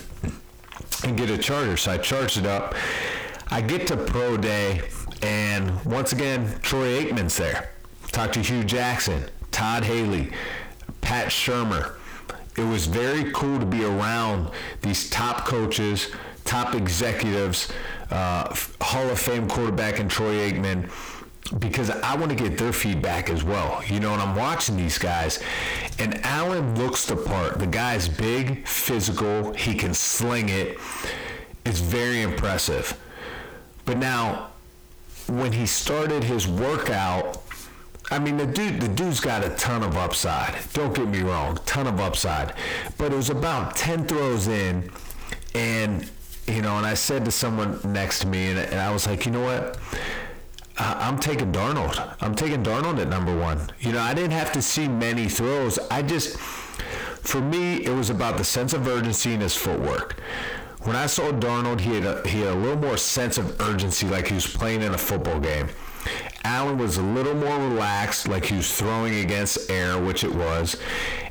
and get a charger. So I charged it up. I get to pro day. And once again, Troy Aikman's there. Talk to Hugh Jackson, Todd Haley, Pat Shermer. It was very cool to be around these top coaches, top executives, uh, Hall of Fame quarterback and Troy Aikman. Because I want to get their feedback as well. You know, and I'm watching these guys and Allen looks the part. The guy's big, physical, he can sling it. It's very impressive. But now when he started his workout, I mean the dude, the dude's got a ton of upside. Don't get me wrong, ton of upside. But it was about 10 throws in and you know, and I said to someone next to me and, and I was like, "You know what? I'm taking Darnold. I'm taking Darnold at number 1. You know, I didn't have to see many throws. I just, for me, it was about the sense of urgency in his footwork. When I saw Darnold, he had a, he had a little more sense of urgency, like he was playing in a football game. Allen was a little more relaxed, like he was throwing against air, which it was.